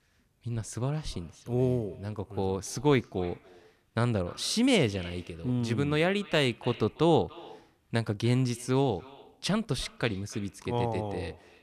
みんな素晴らしいんですよね、うん。なんかこうすごいこうなんだろう使命じゃないけど自分のやりたいこととなんか現実をちゃんとしっかり結びつけて出て